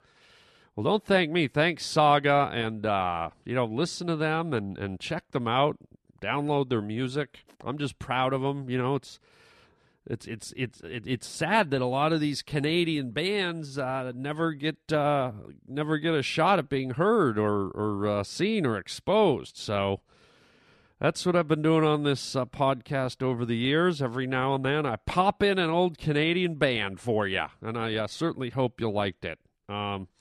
well don't thank me thanks saga and uh, you know listen to them and, and check them out download their music i'm just proud of them you know it's it's, it's, it's, it's sad that a lot of these Canadian bands uh, never get, uh, never get a shot at being heard or, or uh, seen or exposed. So that's what I've been doing on this uh, podcast over the years every now and then. I pop in an old Canadian band for you and I uh, certainly hope you liked it. Um,